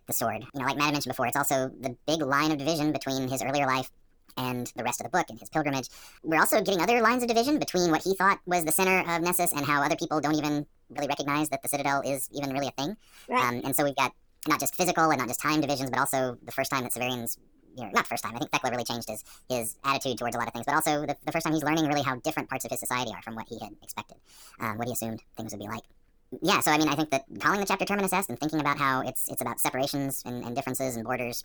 the sword. You know, like Matt had mentioned before, it's also the big line of division between his earlier life and the rest of the book and his pilgrimage. We're also getting other lines of division between what he thought was the center of Nessus and how other people don't even really recognize that the citadel is even really a thing right. um, And so we've got not just physical and not just time divisions but also the first time that Severians you know not the first time I think Thecla really changed his his attitude towards a lot of things, but also the, the first time he's learning really how different parts of his society are from what he had expected, um, what he assumed things would be like. Yeah, so I mean I think that calling the chapter terminus est and thinking about how it's it's about separations and and differences and borders